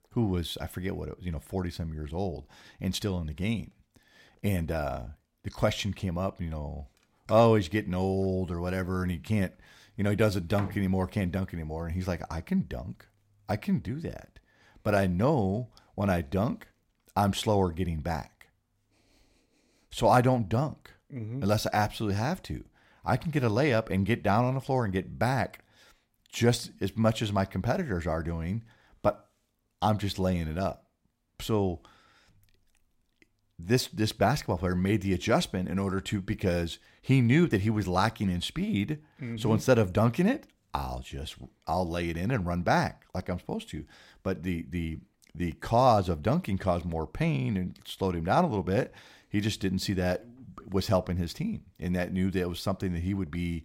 who was i forget what it was you know 40-some years old and still in the game and uh, the question came up you know oh he's getting old or whatever and he can't you know, he doesn't dunk anymore, can't dunk anymore. And he's like, I can dunk. I can do that. But I know when I dunk, I'm slower getting back. So I don't dunk mm-hmm. unless I absolutely have to. I can get a layup and get down on the floor and get back just as much as my competitors are doing, but I'm just laying it up. So. This, this basketball player made the adjustment in order to because he knew that he was lacking in speed, mm-hmm. so instead of dunking it, I'll just I'll lay it in and run back like I'm supposed to. But the the the cause of dunking caused more pain and slowed him down a little bit. He just didn't see that was helping his team, and that knew that it was something that he would be